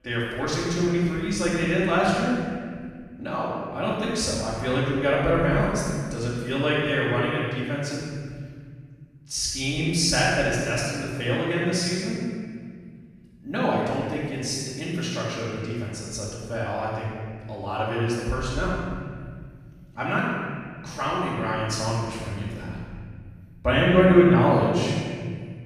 they're forcing too many threes like they did last year? No, I don't think so. I feel like we got a better balance there. Does it feel like they're running a defensive scheme set that is destined to fail again this season? No, I don't think it's the infrastructure of the defense that's set to fail. I think a lot of it is the personnel. I'm not Crowning Ryan Saunders for any of that, but I am going to acknowledge